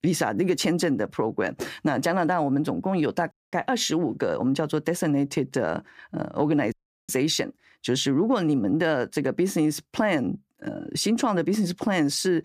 visa 那个签证的 program。那加拿大我们总共有大概二十五个，我们叫做 designated 呃 organization，就是如果你们的这个 business plan。呃，新创的 business plan 是